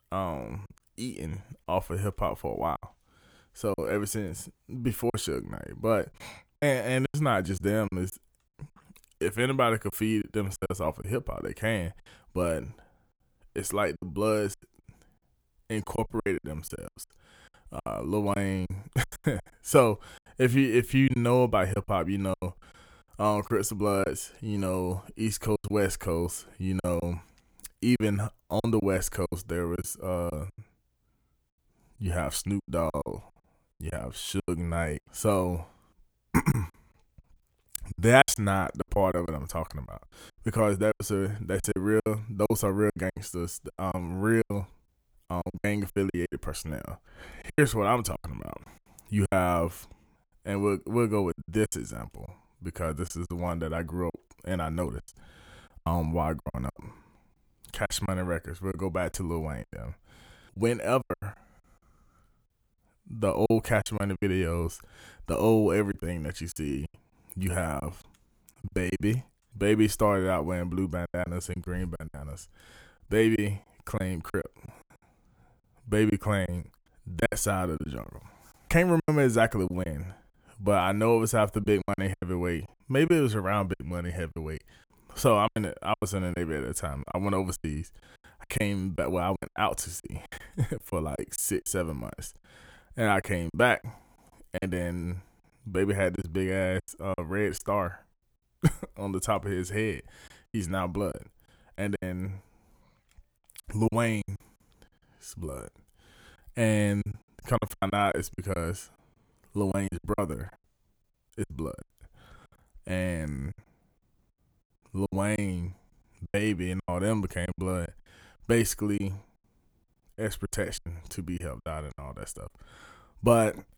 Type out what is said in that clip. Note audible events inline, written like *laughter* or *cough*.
um, eaten off of hip hop for a while, so ever since before Suge Knight. But and, and it's not just them, it's if anybody could feed themselves off of hip hop, they can, but. It's like the bloods incorporated themselves, Uh, Lil Wayne. *laughs* So, if you if you know about hip hop, you know um, Crystal Bloods. You know East Coast, West Coast. You know, even on the West Coast, there was uh, you have Snoop Dogg, you have Suge Knight. So. That's not the part of it I'm talking about. Because that was a they say real those are real gangsters, um real um gang affiliated personnel. Here's what I'm talking about. You have and we'll we'll go with this example because this is the one that I grew up and I noticed um while growing up. Cash money records. We'll go back to Lil Wayne then. Whenever the old Cash Money videos, the old everything that you see you have Baby. Baby started out wearing blue bandanas and green bandanas. Baby claimed Crip. Baby claimed that side of the jungle. Can't remember exactly when, but I know it was after big money, heavyweight. Maybe it was around big money, heavyweight. So I'm in a i am in I was in the Navy at the time. I went overseas. I came back well, I went out to sea for like six, seven months. And I came back and then Baby had this big ass uh, red star *laughs* on the top of his head. He's now blood, and then Lil Wayne is blood, and come to find out, it's because Lil Wayne's brother is blood, and Lil Wayne, baby, and all them became blood. Basically, as protection to be helped out and all that stuff. But